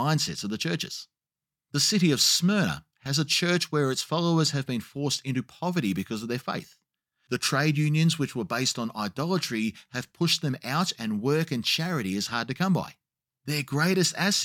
of the churches. The city of Smyrna has a church where its followers have been forced into poverty because of their faith. The trade unions, which were based on idolatry, have pushed them out, and work and charity is hard to come by. Their greatest